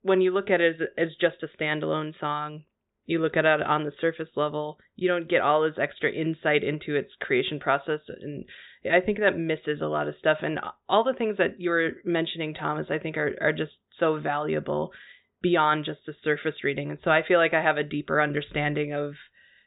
when you look at it as, as just a standalone song you look at it on the surface level you don't get all this extra insight into its creation process and i think that misses a lot of stuff and all the things that you were mentioning thomas i think are, are just so valuable beyond just a surface reading and so i feel like i have a deeper understanding of